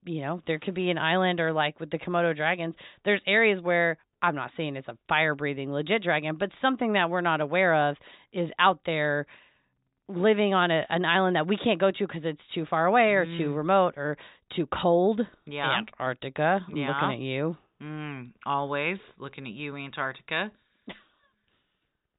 you know there could be an island or like with the komodo dragons there's areas where i'm not saying it's a fire breathing legit dragon but something that we're not aware of is out there living on a, an island that we can't go to because it's too far away mm-hmm. or too remote or too cold yeah antarctica yeah. looking at you mm, always looking at you antarctica